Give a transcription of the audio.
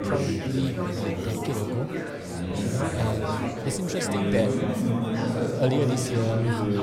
probably maybe a decade ago you know and it's interesting that uh, earlier this year